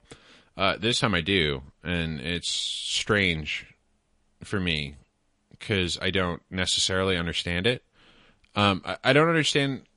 uh, this time i do and it's strange for me because i don't necessarily understand it um, I, I don't understand